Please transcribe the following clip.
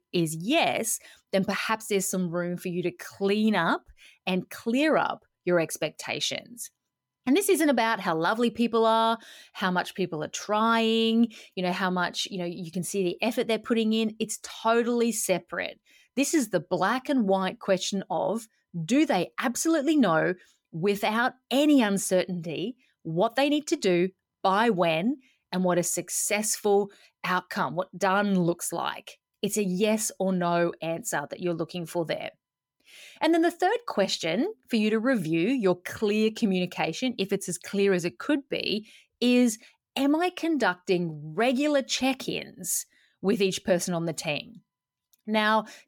is yes, then perhaps there's some room for you to clean up and clear up your expectations. And this isn't about how lovely people are, how much people are trying, you know, how much, you know, you can see the effort they're putting in. It's totally separate. This is the black and white question of do they absolutely know without any uncertainty what they need to do, by when, and what a successful outcome, what done looks like? It's a yes or no answer that you're looking for there. And then the third question for you to review your clear communication, if it's as clear as it could be, is Am I conducting regular check ins with each person on the team? Now,